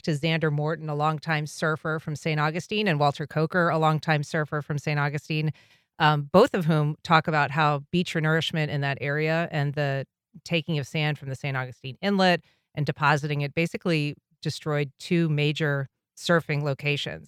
to xander morton a longtime surfer from saint augustine and walter coker a longtime surfer from saint augustine um, both of whom talk about how beach nourishment in that area and the taking of sand from the saint augustine inlet and depositing it basically destroyed two major Surfing